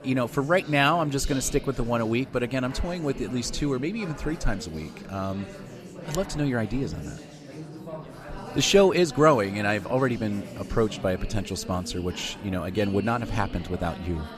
you know for right now i'm just going to stick with the one a week but again i'm toying with at least two or maybe even three times a week um, i'd love to know your ideas on that the show is growing and i've already been approached by a potential sponsor which you know again would not have happened without you